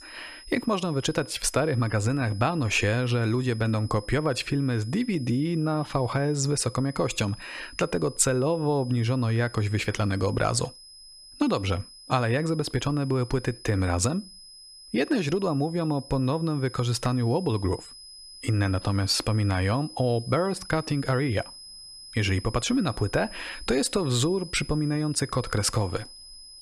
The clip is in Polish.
Jak można wyczytać w starych magazynach, bano się, że ludzie będą kopiować filmy z DVD na VHS z wysoką jakością, dlatego celowo obniżono jakość wyświetlanego obrazu. No dobrze, ale jak zabezpieczone były płyty tym razem? Jedne źródła mówią o ponownym wykorzystaniu Wobble Groove, inne natomiast wspominają o Burst Cutting Area. Jeżeli popatrzymy na płytę, to jest to wzór przypominający kod kreskowy.